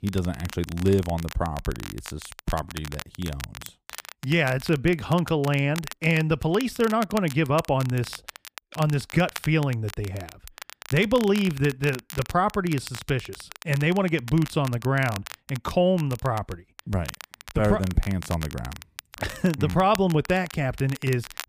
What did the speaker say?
doesn't actually live on the property it's this property that he owns yeah it's a big hunk of land and the police they're not going to give up on this on this gut feeling that they have they believe that the, the property is suspicious and they want to get boots on the ground and comb the property right the better pro- than pants on the ground the mm. problem with that captain is